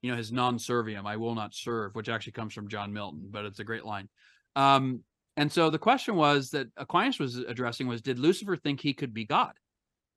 You know, his non servium, I will not serve, which actually comes from John Milton, but it's a great line. Um, and so the question was that Aquinas was addressing was Did Lucifer think he could be God?